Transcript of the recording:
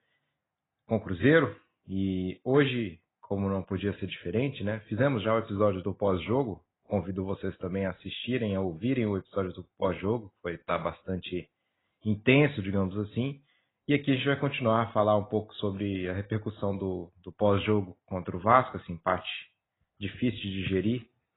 com o Cruzeiro. E hoje, como não podia ser diferente, né? Fizemos já o episódio do pós-jogo. Convido vocês também a assistirem, a ouvirem o episódio do pós-jogo, que foi tá bastante intenso, digamos assim. E aqui a gente vai continuar a falar um pouco sobre a repercussão do, do pós-jogo contra o Vasco, esse empate difícil de digerir.